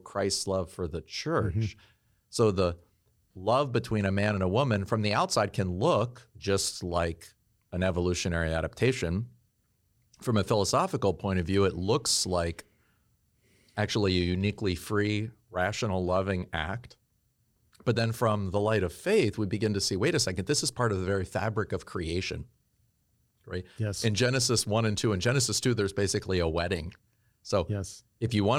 Christ's love for the church. Mm-hmm. So the love between a man and a woman from the outside can look just like an evolutionary adaptation. From a philosophical point of view, it looks like. Actually, a uniquely free, rational, loving act. But then from the light of faith, we begin to see wait a second, this is part of the very fabric of creation, right? Yes. In Genesis 1 and 2, in Genesis 2, there's basically a wedding. So yes. if you